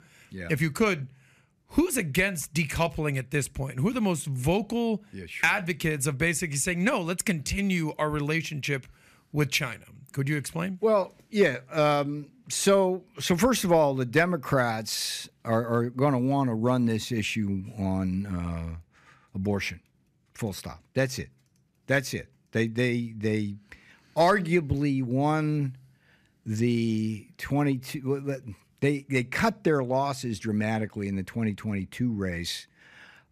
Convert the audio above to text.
If you could, who's against decoupling at this point? Who are the most vocal yeah, sure. advocates of basically saying no? Let's continue our relationship with China. Could you explain? Well, yeah. Um, so, so first of all, the Democrats are, are going to want to run this issue on uh, abortion, full stop. That's it. That's it. They, they, they, arguably won the twenty-two. They, they cut their losses dramatically in the twenty-twenty-two race uh,